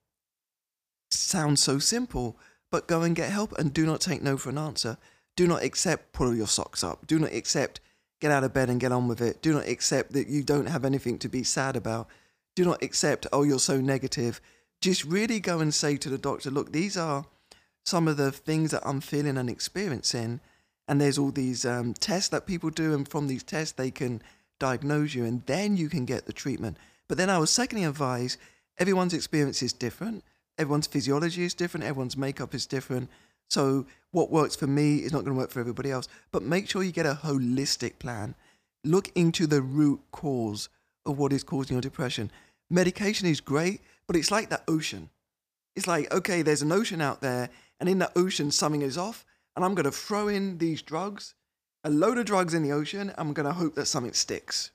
it sounds so simple but go and get help and do not take no for an answer do not accept pull your socks up do not accept get out of bed and get on with it do not accept that you don't have anything to be sad about do not accept oh you're so negative just really go and say to the doctor look these are some of the things that i'm feeling and experiencing and there's all these um, tests that people do and from these tests they can diagnose you and then you can get the treatment but then i would secondly advise everyone's experience is different everyone's physiology is different everyone's makeup is different so what works for me is not going to work for everybody else but make sure you get a holistic plan look into the root cause of what is causing your depression medication is great but it's like that ocean it's like okay there's an ocean out there and in the ocean something is off and i'm going to throw in these drugs a load of drugs in the ocean and i'm going to hope that something sticks